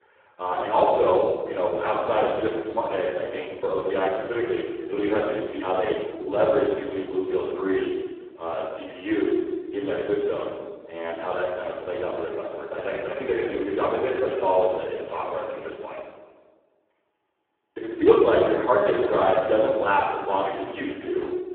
Uh, and also, you know, outside of just the SmartNICs, I think for OCI specifically, it'll be interesting to see how they leverage these new Bluefield 3 uh, DPUs in their system and how that kind of plays out for their customers. I, like I said, I think they're going to do a good job with it, but it's all in the, in the software, I think, at this point. If it feels like your hard disk drive doesn't last as long as it used to,